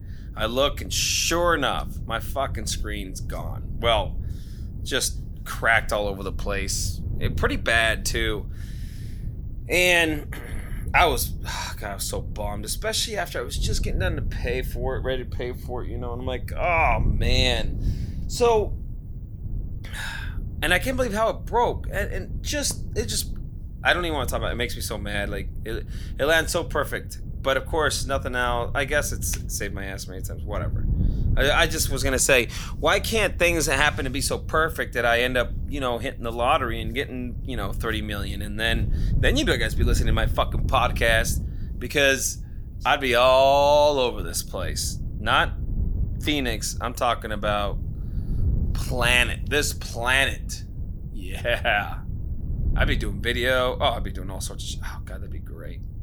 I look, and sure enough, my fucking screen's gone. Well, just cracked all over the place. It, pretty bad, too. And I was, oh God, I was so bummed, especially after I was just getting done to pay for it, ready to pay for it, you know, and I'm like, oh, man. So, and I can't believe how it broke. And, and just, it just, I don't even want to talk about it. It makes me so mad. Like, it, it lands so perfect. But of course, nothing else. I guess it's saved my ass many times. Whatever. I, I just was gonna say, why can't things happen to be so perfect that I end up, you know, hitting the lottery and getting, you know, thirty million, and then, then you guys be listening to my fucking podcast because I'd be all over this place. Not Phoenix. I'm talking about planet. This planet. Yeah. I'd be doing video. Oh, I'd be doing all sorts of. Sh- oh god, that'd be great.